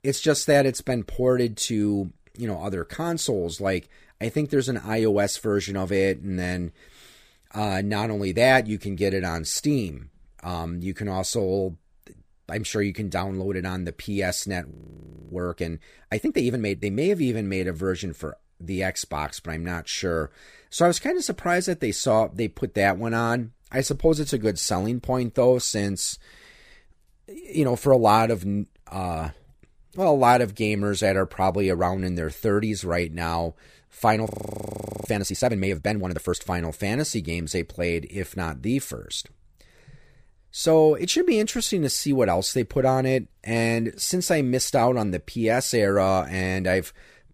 it's just that it's been ported to, you know, other consoles. Like, I think there's an iOS version of it, and then, uh, not only that, you can get it on Steam. Um, you can also, I'm sure you can download it on the PS Network, and I think they even made, they may have even made a version for iOS the Xbox but I'm not sure. So I was kind of surprised that they saw they put that one on. I suppose it's a good selling point though since you know for a lot of uh well a lot of gamers that are probably around in their 30s right now Final Fantasy 7 may have been one of the first Final Fantasy games they played if not the first. So it should be interesting to see what else they put on it and since I missed out on the PS era and I've